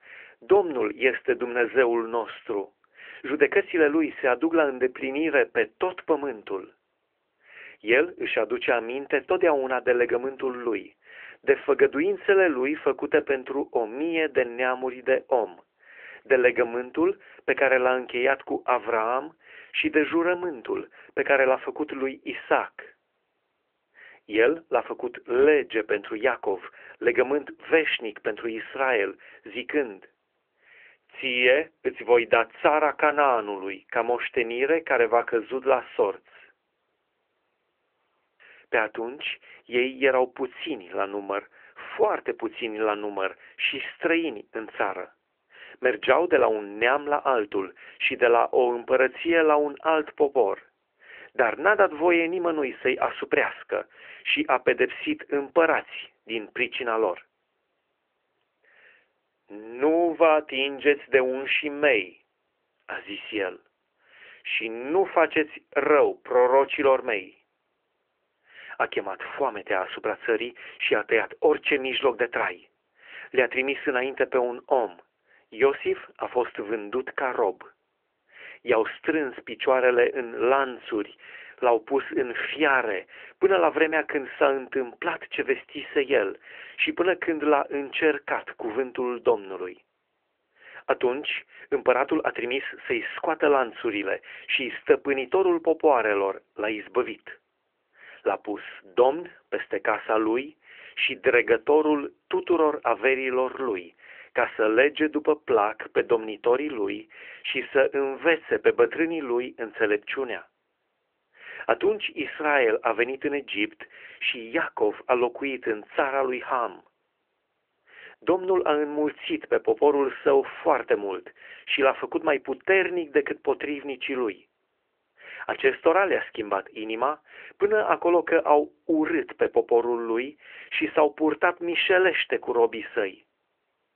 Domnul este Dumnezeul nostru, judecățile lui se aduc la îndeplinire pe tot pământul. El își aduce aminte totdeauna de legământul lui, de făgăduințele lui făcute pentru o mie de neamuri de om, de legământul pe care l-a încheiat cu Avraam și de jurământul pe care l-a făcut lui Isaac. El l-a făcut lege pentru Iacov, legământ veșnic pentru Israel, zicând, Ție îți voi da țara Canaanului ca moștenire care va căzut la sorți. Pe atunci ei erau puțini la număr, foarte puțini la număr, și străini în țară. Mergeau de la un neam la altul și de la o împărăție la un alt popor, dar n-a dat voie nimănui să-i asuprească și a pedepsit împărați din pricina lor. Nu vă atingeți de un mei, a zis el, și nu faceți rău prorocilor mei. A chemat foamea asupra țării și a tăiat orice mijloc de trai. Le-a trimis înainte pe un om. Iosif a fost vândut ca rob. I-au strâns picioarele în lanțuri, l-au pus în fiare, până la vremea când s-a întâmplat ce vestise el, și până când l-a încercat cuvântul Domnului. Atunci, Împăratul a trimis să-i scoată lanțurile, și stăpânitorul popoarelor l-a izbăvit. L-a pus domn peste casa lui și dregătorul tuturor averilor lui, ca să lege după plac pe domnitorii lui și să învețe pe bătrânii lui înțelepciunea. Atunci Israel a venit în Egipt și Iacov a locuit în țara lui Ham. Domnul a înmulțit pe poporul său foarte mult și l-a făcut mai puternic decât potrivnicii lui. Acestora le-a schimbat inima, până acolo că au urât pe poporul lui și s-au purtat mișelește cu robii săi.